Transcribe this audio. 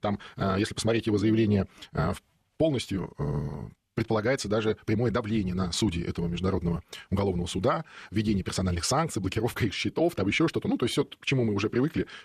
Там, если посмотреть его заявление полностью. Предполагается даже прямое давление на судьи этого международного уголовного суда, введение персональных санкций, блокировка их счетов, там еще что-то. Ну, то есть все, к чему мы уже привыкли,